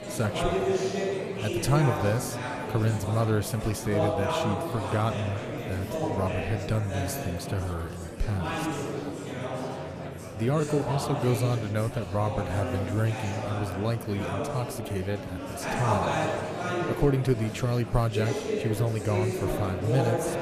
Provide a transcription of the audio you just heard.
sexually. At the time of this, Corinne's mother simply stated that she'd forgotten that Robert had done these things to her in the past. The article also goes on to note that Robert had been drinking and was likely intoxicated at this time. According to the Charlie Project, she was only gone for five minutes